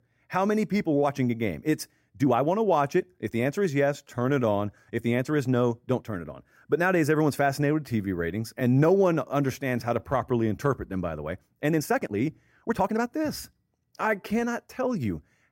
how many people were watching a game. It's do I want to watch it? If the answer is yes, turn it on. If the answer is no, don't turn it on. But nowadays, everyone's fascinated with TV ratings and no one understands how to properly interpret them, by the way. And then, secondly, we're talking about this. I cannot tell you